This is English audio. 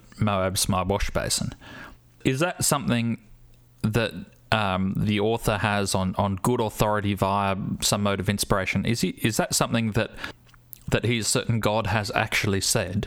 Moab's my washbasin. Is that something that um, the author has on, on good authority via some mode of inspiration? Is he is that something that that he, certain God, has actually said?